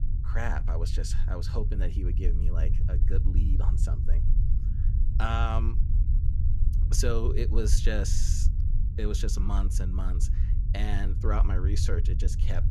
crap i was just i was hoping that he would give me like a good lead on something um so it was just it was just months and months and throughout my research it just kept